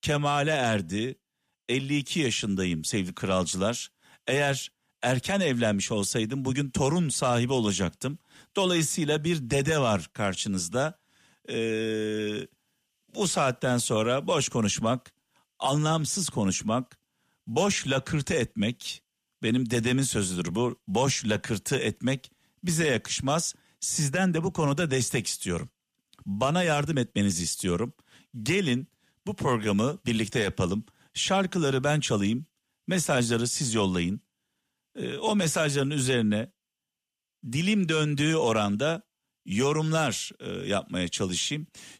kemale erdi... ...52 yaşındayım sevgili kralcılar... ...eğer erken evlenmiş olsaydım... ...bugün torun sahibi olacaktım... ...dolayısıyla bir dede var... ...karşınızda... Ee, ...bu saatten sonra... ...boş konuşmak... ...anlamsız konuşmak... ...boş lakırtı etmek... ...benim dedemin sözüdür bu... ...boş lakırtı etmek bize yakışmaz... Sizden de bu konuda destek istiyorum. Bana yardım etmenizi istiyorum. Gelin bu programı birlikte yapalım. Şarkıları ben çalayım. Mesajları siz yollayın. O mesajların üzerine dilim döndüğü oranda yorumlar yapmaya çalışayım.